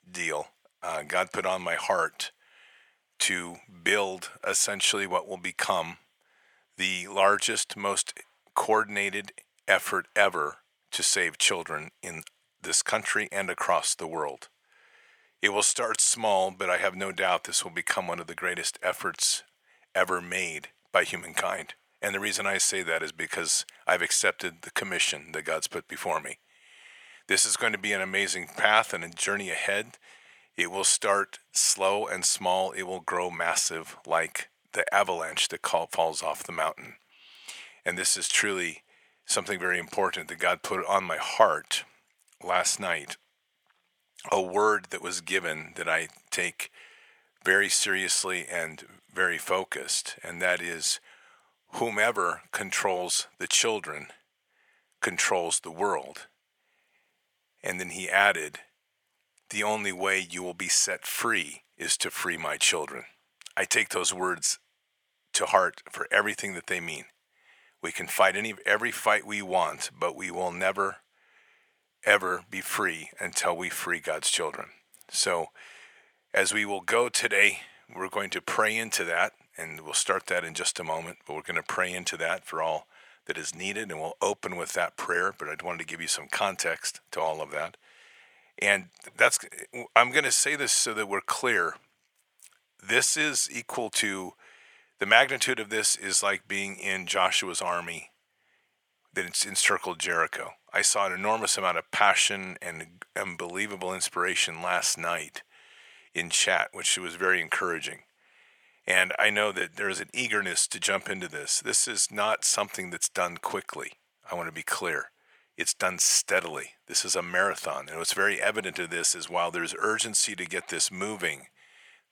deal. Uh, God put on my heart to build essentially what will become the largest, most coordinated effort ever to save children in this country and across the world. It will start small, but I have no doubt this will become one of the greatest efforts ever made by humankind. And the reason I say that is because I've accepted the commission that God's put before me. This is going to be an amazing path and a journey ahead. It will start slow and small, it will grow massive like the avalanche that falls off the mountain. And this is truly something very important that God put on my heart last night. A word that was given that I take very seriously and very focused, and that is. Whomever controls the children controls the world. And then he added, The only way you will be set free is to free my children. I take those words to heart for everything that they mean. We can fight any, every fight we want, but we will never, ever be free until we free God's children. So as we will go today, we're going to pray into that and we'll start that in just a moment but we're going to pray into that for all that is needed and we'll open with that prayer but i wanted to give you some context to all of that and that's i'm going to say this so that we're clear this is equal to the magnitude of this is like being in joshua's army that encircled jericho i saw an enormous amount of passion and unbelievable inspiration last night in chat which was very encouraging and I know that there is an eagerness to jump into this. This is not something that's done quickly. I want to be clear; it's done steadily. This is a marathon, and what's very evident of this is while there's urgency to get this moving,